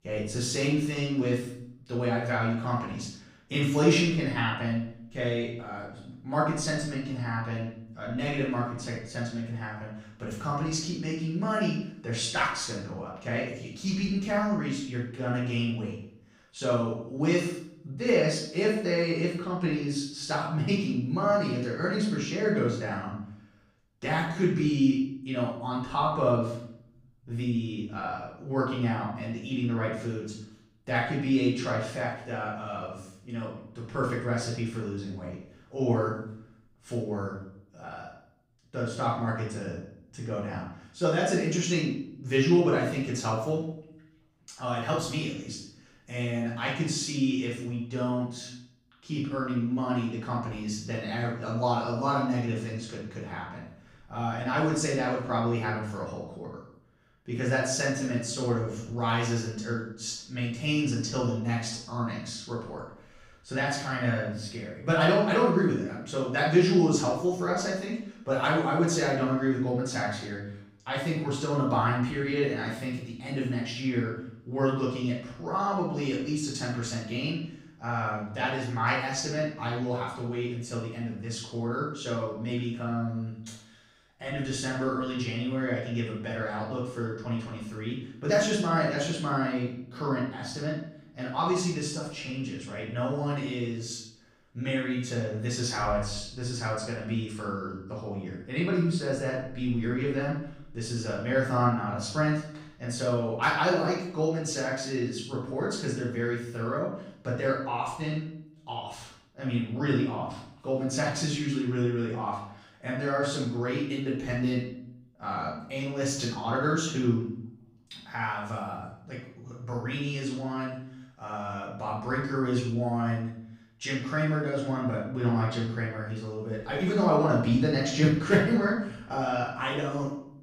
it's the same thing with the way I value companies. Inflation can happen. Okay, uh, market sentiment can happen. A negative market sentiment can happen, but if companies keep making money, their stock's going to go up. Okay, if you keep eating calories, you're going to gain weight. So with this, if they, if companies stop making money, if their earnings per share goes down, that could be you know on top of the uh, working out and the eating the right foods, that could be a trifecta of you know the perfect recipe for losing weight or for uh, the stock market to, to go down, so that's an interesting visual, but I think it's helpful. Uh, it helps me at least, and I could see if we don't keep earning money, the companies, then a lot of, a lot of negative things could could happen. Uh, and I would say that would probably happen for a whole quarter, because that sentiment sort of rises and or maintains until the next earnings report. So that's kind of scary, but I don't I don't agree with it. So that visual is helpful for us, I think. But I I would say I don't agree with Goldman Sachs here. I think we're still in a buying period, and I think at the end of next year we're looking at probably at least a ten percent gain. Uh, that is my estimate. I will have to wait until the end of this quarter. So maybe come end of December, early January, I can give a better outlook for twenty twenty three. But that's just my that's just my current estimate. And obviously this stuff changes, right? No one is married to this is how it's this is how it's gonna be for the whole year. Anybody who says that, be weary of them. This is a marathon, not a sprint. And so I, I like Goldman Sachs' reports because they're very thorough, but they're often off. I mean, really off. Goldman Sachs is usually really, really off. And there are some great independent uh, analysts and auditors who have uh like Barini is one. Uh, bob brinker is one jim kramer does one but we don't like jim kramer he's a little bit I, even though i want to be the next jim kramer uh, i